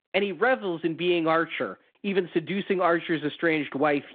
And he revels in being Archer, even seducing Archer's estranged wife